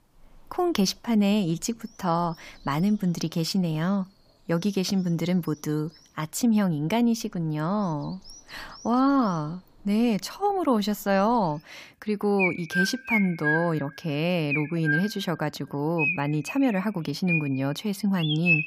콩 게시판에 일찍부터 많은 분들이 계시네요. 여기 계신 분들은 모두 아침형 인간이시군요. 와, 네, 처음으로 오셨어요. 그리고 이 게시판도 이렇게 로그인을 해주셔가지고 많이 참여를 하고 계시는군요. 최승환님,